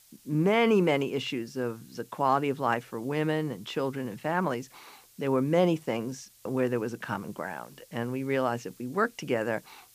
many many issues of the quality of life for women and children and families. There were many things where there was a common ground. And we realized if we worked together,